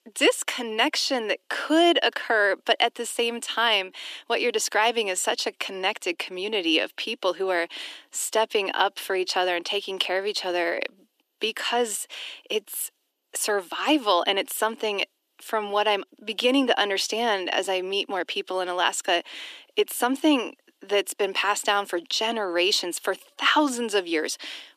disconnection that could occur but at the same time what you're describing is such a connected community of people who are stepping up for each other and taking care of each other because it's survival and it's something from what i'm beginning to understand as i meet more people in alaska it's something that's been passed down for generations for thousands of years